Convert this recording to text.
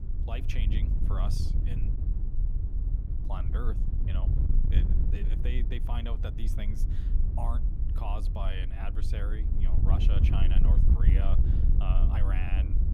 life changing for us in planet earth you know it, it, if they they find out that these things aren't Caused by an adversary, you know, Russia, China, North Korea, uh, Iran,